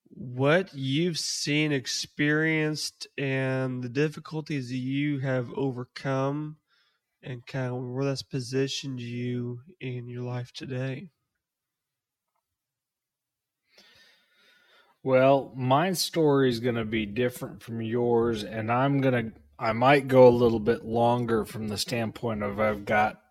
what you've seen experienced and the difficulties that you have overcome and kind of where that's positioned you in your life today well my story is going to be different from yours and i'm going to i might go a little bit longer from the standpoint of i've got